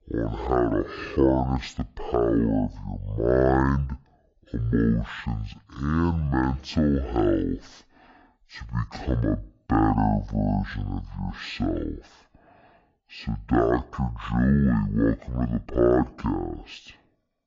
on how to harness the power of your mind, emotions, and mental health to become a better version of yourself. So, Dr. Julie, welcome to the podcast.